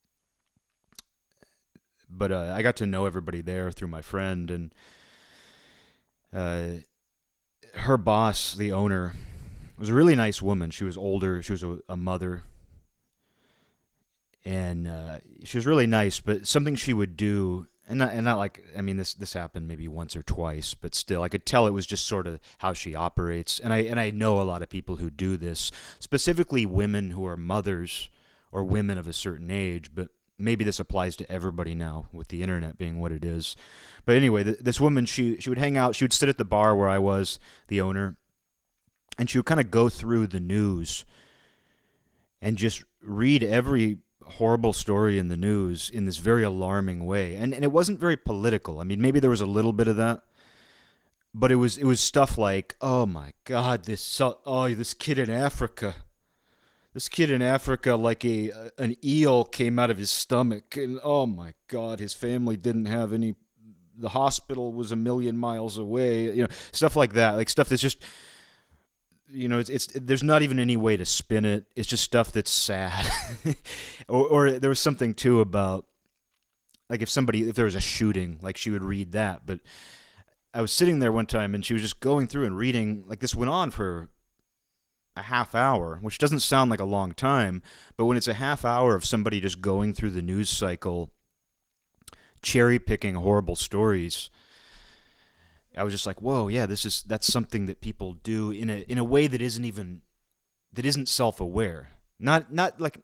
but uh, i got to know everybody there through my friend and uh, her boss the owner was a really nice woman she was older she was a, a mother and uh, she was really nice but something she would do and not, and not like i mean this this happened maybe once or twice but still i could tell it was just sort of how she operates and i and i know a lot of people who do this specifically women who are mothers or women of a certain age but maybe this applies to everybody now with the internet being what it is but anyway th- this woman she she would hang out she would sit at the bar where i was the owner and she would kind of go through the news and just read every horrible story in the news in this very alarming way and and it wasn't very political i mean maybe there was a little bit of that but it was it was stuff like oh my god this oh this kid in africa this kid in africa like a an eel came out of his stomach and oh my god his family didn't have any the hospital was a million miles away you know stuff like that like stuff that's just you know it's, it's there's not even any way to spin it it's just stuff that's sad or, or there was something too about like if somebody if there was a shooting like she would read that but i was sitting there one time and she was just going through and reading like this went on for a half hour which doesn't sound like a long time but when it's a half hour of somebody just going through the news cycle cherry picking horrible stories I was just like, "Whoa, yeah, this is that's something that people do in a, in a way that isn't even that isn't self-aware. Not, not like